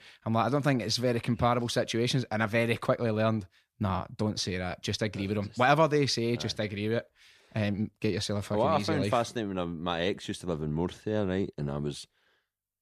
I'm like, I don't think it's very comparable situations. And I very quickly learned, Nah, don't say that. Just agree right, with them. Just, Whatever they say, right. just agree with it. And um, get yourself a fucking name Well, I found it fascinating when my ex used to live in here, right? And I was.